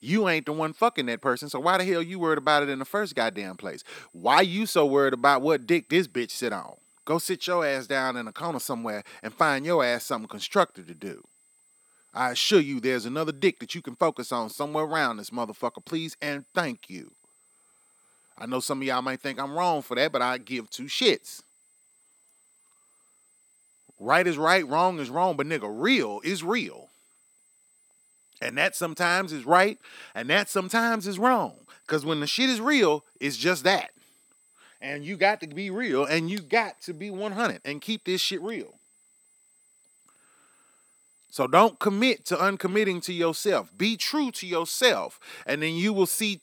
You ain't the one fucking that person, so why the hell are you worried about it in the first goddamn place? Why are you so worried about what dick this bitch sit on? Go sit your ass down in a corner somewhere and find your ass something constructive to do. I assure you, there's another dick that you can focus on somewhere around this motherfucker. Please and thank you. I know some of y'all might think I'm wrong for that, but I give two shits. Right is right, wrong is wrong, but nigga, real is real. And that sometimes is right, and that sometimes is wrong. Because when the shit is real, it's just that. And you got to be real, and you got to be 100 and keep this shit real. So don't commit to uncommitting to yourself. Be true to yourself, and then you will see